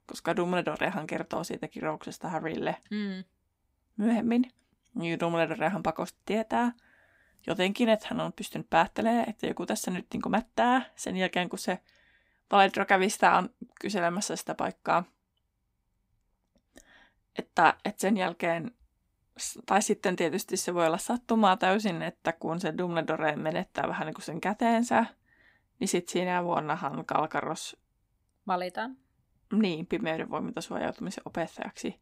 Koska Dumbledorehan kertoo siitä kirouksesta harille hmm. myöhemmin. Niin Dumbledorehan pakosti tietää jotenkin, että hän on pystynyt päättelemään, että joku tässä nyt niin mättää sen jälkeen, kun se Valedrokevistä on kyselemässä sitä paikkaa. Että et sen jälkeen, tai sitten tietysti se voi olla sattumaa täysin, että kun se Dumbledore menettää vähän niin kuin sen käteensä, niin sitten siinä vuonnahan Kalkaros valitaan niin, pimeydenvoimintasuojautumisen opettajaksi.